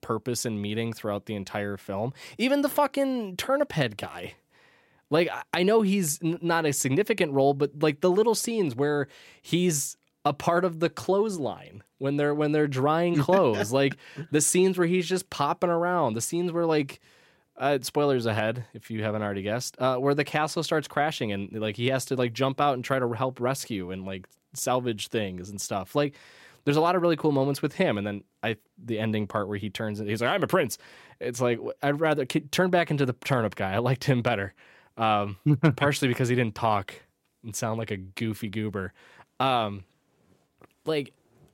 purpose and meaning throughout the entire film. Even the fucking turnip head guy, like I know he's n- not a significant role, but like the little scenes where he's a part of the clothesline when they're when they're drying clothes, like the scenes where he's just popping around, the scenes where like. Uh, spoilers ahead if you haven't already guessed. Uh, where the castle starts crashing and like he has to like jump out and try to help rescue and like salvage things and stuff. Like there's a lot of really cool moments with him. And then I, the ending part where he turns and he's like, "I'm a prince." It's like I'd rather turn back into the turnip guy. I liked him better, um, partially because he didn't talk and sound like a goofy goober. Um, like